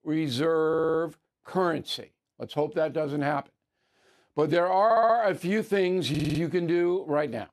reserve currency. Let's hope that doesn't happen. But there are a few things you can do right